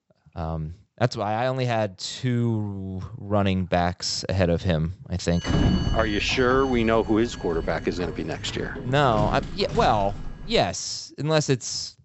Um that's why I only had two running backs ahead of him. I think. Are you sure we know who his quarterback is going to be next year? No. I, yeah, well, yes, unless it's